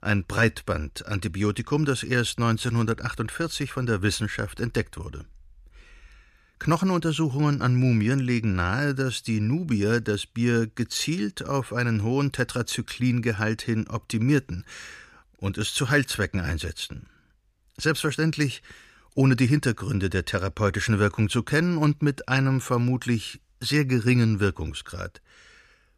ein Breitbandantibiotikum, das erst 1948 von der Wissenschaft entdeckt wurde. Knochenuntersuchungen an Mumien legen nahe, dass die Nubier das Bier gezielt auf einen hohen Tetrazyklingehalt hin optimierten und es zu Heilzwecken einsetzten. Selbstverständlich ohne die Hintergründe der therapeutischen Wirkung zu kennen und mit einem vermutlich sehr geringen Wirkungsgrad.